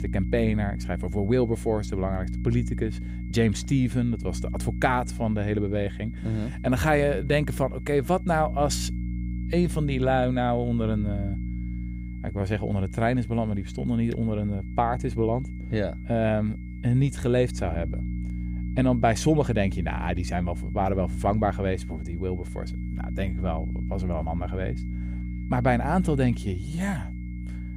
campaigner. Ik schrijf over Wilberforce, de belangrijkste politicus. James Stephen, dat was de advocaat... ...van de hele beweging. Uh-huh. En dan ga je denken van, oké, okay, wat nou als... ...een van die lui nou onder een... Uh, ...ik wou zeggen onder een trein is beland... ...maar die bestond nog niet, onder een uh, paard is beland... Yeah. Um, ...en niet geleefd zou hebben... En dan bij sommigen denk je, nou, die zijn wel, waren wel vervangbaar geweest. Bijvoorbeeld die Wilberforce, nou, denk ik wel, was er wel een ander geweest. Maar bij een aantal denk je, ja,